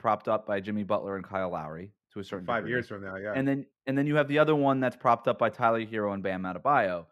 propped up by Jimmy Butler and Kyle Lowry. To a certain five years date. from now, yeah, and then and then you have the other one that's propped up by Tyler Hero and Bam Adebayo.